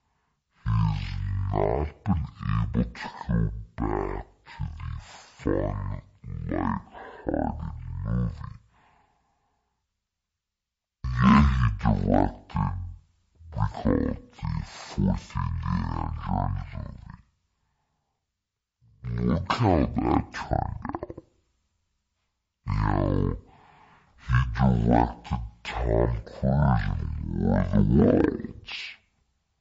He has not been able to go back to the fun, lighthearted movie. Yeah, he directed. We call it the fourth Indiana Jones movie. Look how that turned out. You know, he directed Tom Cruise in War of the Worlds. You